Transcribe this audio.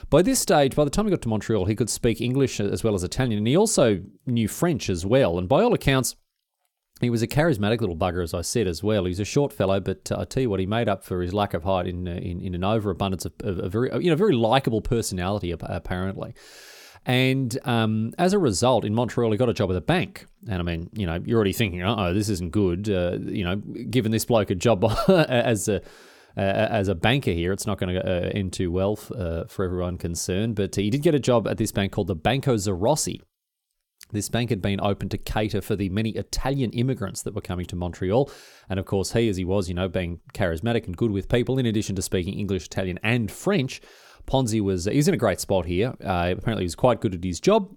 by this stage, by the time he got to Montreal, he could speak English as well as Italian. And he also knew French as well. And by all accounts... He was a charismatic little bugger, as I said, as well. He was a short fellow, but I tell you what, he made up for his lack of height in, in, in an overabundance of, of a very, you know, very likable personality, apparently. And um, as a result, in Montreal, he got a job at a bank. And I mean, you know, you're already thinking, oh, this isn't good, uh, you know, giving this bloke a job as a uh, as a banker here. It's not going to end too well f- uh, for everyone concerned. But he did get a job at this bank called the Banco Zarossi. This bank had been open to cater for the many Italian immigrants that were coming to Montreal. And of course, he, as he was, you know, being charismatic and good with people, in addition to speaking English, Italian, and French, Ponzi was, uh, he was in a great spot here. Uh, apparently, he was quite good at his job